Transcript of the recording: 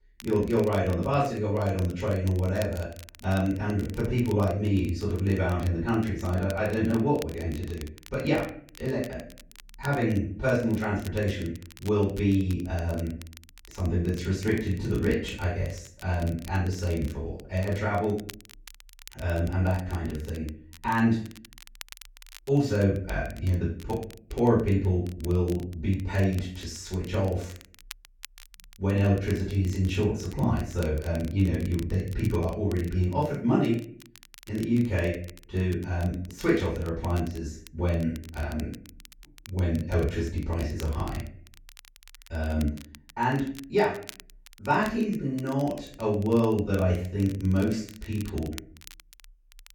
you'll you'll ride on the bus or you'll ride on the train or whatever. Um, and for people like me who sort of live out in the countryside, I, I don't know what we're going to do. But yeah, ele- having personal transportation will be um, something that's restricted to the rich, I guess. Um, and the same for air travel um, and that kind of thing. And also uh, you know the po- poorer people will be paid to switch off when electricity is in short supply so um, you know you, they, people are already being offered money in the uk to um, switch off their appliances when um, when electricity prices are high. Um, and yeah, that is not a world that I think most people